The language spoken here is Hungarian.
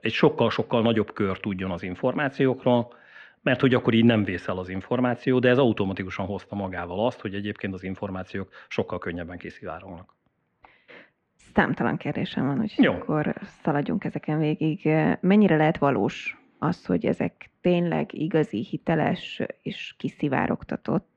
egy sokkal-sokkal nagyobb kör tudjon az információkról, mert hogy akkor így nem vészel az információ, de ez automatikusan hozta magával azt, hogy egyébként az információk sokkal könnyebben készivárognak. Számtalan kérdésem van, hogy akkor szaladjunk ezeken végig. Mennyire lehet valós az, hogy ezek tényleg igazi, hiteles és